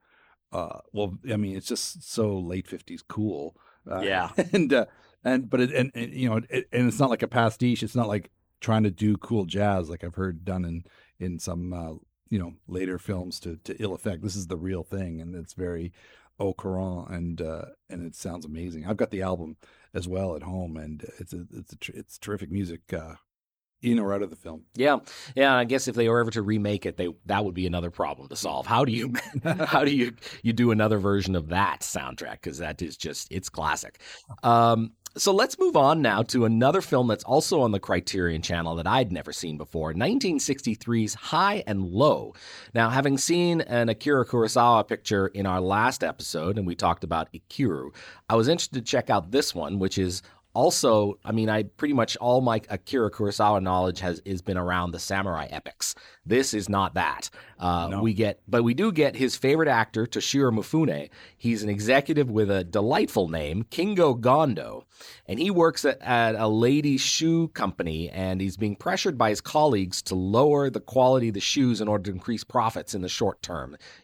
uh well i mean it's just so late 50s cool uh, yeah and uh, and but it, and, and you know it, and it's not like a pastiche it's not like trying to do cool jazz like i've heard done in in some uh you know later films to, to ill effect this is the real thing and it's very au courant and uh and it sounds amazing i've got the album as well at home and it's a it's a tr- it's terrific music uh in or out of the film yeah yeah and i guess if they were ever to remake it they that would be another problem to solve how do you how do you you do another version of that soundtrack because that is just it's classic um so let's move on now to another film that's also on the Criterion channel that I'd never seen before 1963's High and Low. Now, having seen an Akira Kurosawa picture in our last episode, and we talked about Ikiru, I was interested to check out this one, which is also, I mean I pretty much all my Akira Kurosawa knowledge has is been around the samurai epics. This is not that. Uh, no. we get but we do get his favorite actor Toshiro Mifune. He's an executive with a delightful name, Kingo Gondo. And he works at, at a lady shoe company and he's being pressured by his colleagues to lower the quality of the shoes in order to increase profits in the short term,